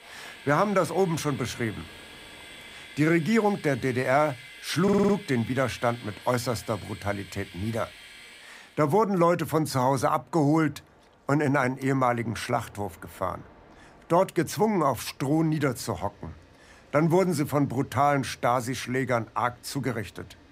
Wir haben das oben schon beschrieben. Die Regierung der DDR schlug den Widerstand mit äußerster Brutalität nieder. Da wurden Leute von zu Hause abgeholt und in einen ehemaligen Schlachthof gefahren. Dort gezwungen, auf Stroh niederzuhocken. Dann wurden sie von brutalen Stasi-Schlägern arg zugerichtet.